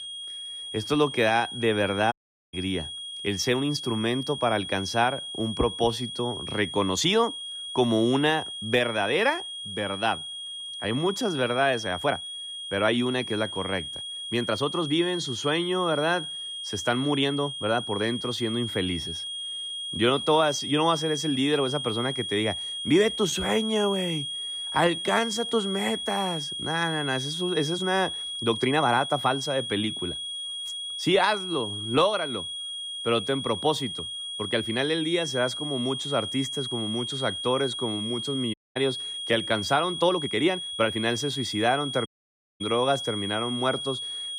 Esto es lo que da de verdad alegría. El ser un instrumento para alcanzar un propósito reconocido como una verdadera. Verdad. Hay muchas verdades allá afuera, pero hay una que es la correcta. Mientras otros viven su sueño, ¿verdad? Se están muriendo, ¿verdad? Por dentro siendo infelices. Yo no, te voy, a, yo no voy a ser ese líder o esa persona que te diga, vive tu sueño, güey. Alcanza tus metas. No, no, no. Esa es una doctrina barata, falsa de película. Sí, hazlo, lógralo, pero ten propósito. Porque al final del día serás como muchos artistas, como muchos actores, como muchos millonarios que alcanzaron todo lo que querían, pero al final se suicidaron, terminaron drogas, terminaron muertos,